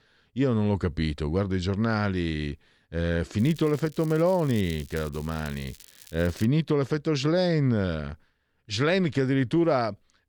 Io non l'ho capito, guardo i giornali. È finito l'effetto Meloni, che è da domani. È finito l'effetto Glenn. Glenn che addirittura.